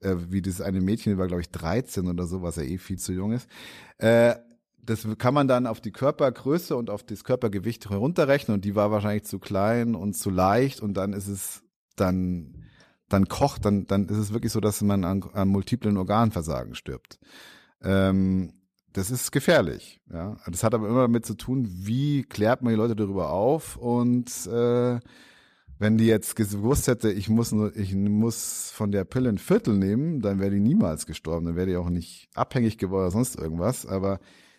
wie das eine Mädchen war, glaube ich 13 oder so, was ja eh viel zu jung ist, äh, das kann man dann auf die Körpergröße und auf das Körpergewicht herunterrechnen. Und die war wahrscheinlich zu klein und zu leicht. Und dann ist es dann dann kocht, dann dann ist es wirklich so, dass man an an multiplen Organversagen stirbt. Ähm, das ist gefährlich, ja. Das hat aber immer damit zu tun, wie klärt man die Leute darüber auf. Und äh, wenn die jetzt gewusst hätte, ich muss, ich muss von der Pille ein Viertel nehmen, dann wäre die niemals gestorben, dann wäre die auch nicht abhängig geworden oder sonst irgendwas. Aber